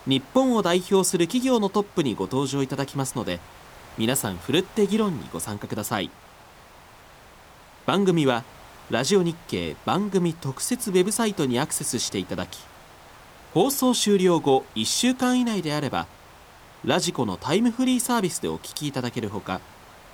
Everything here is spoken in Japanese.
日本を代表する企業のトップにご登場いただきますので皆ささんふるって議論にご参加ください番組はラジオ日経番組特設ウェブサイトにアクセスしていただき放送終了後1週間以内であればラジコのタイムフリーサービスでお聴きいただけるほか